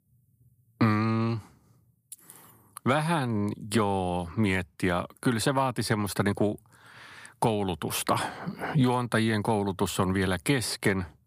Mm. Vähän joo miettiä. Kyllä se vaati semmoista niin kuin koulutusta. Juontajien koulutus on vielä kesken,